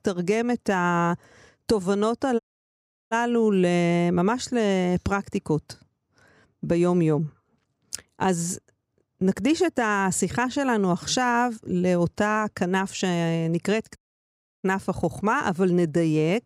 את התובנות הללו ממש לפרקטיקות ביום-יום. אז נקדיש את השיחה שלנו עכשיו לאותה כנף שנקראת כנף החוכמה, אבל